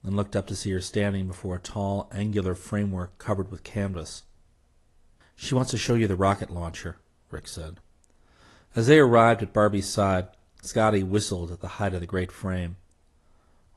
and looked up to see her standing before a tall angular framework covered with canvas. "She wants to show you the rocket launcher," Rick said. As they arrived at Barbie's side, Scotty whistled at the height of the great frame.